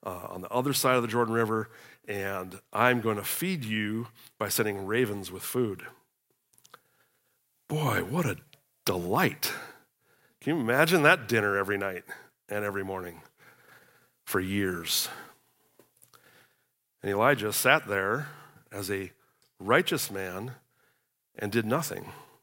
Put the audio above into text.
uh, on the other side of the Jordan River, and I'm going to feed you by sending ravens with food. Boy, what a delight. Can you imagine that dinner every night and every morning for years? And Elijah sat there as a righteous man and did nothing.